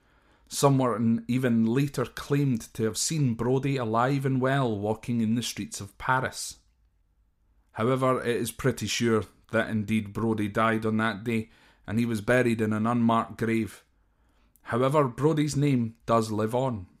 Some were even later claimed to have seen Brodie alive and well walking in the streets of Paris. However, it is pretty sure that indeed Brodie died on that day and he was buried in an unmarked grave. However, Brodie's name does live on.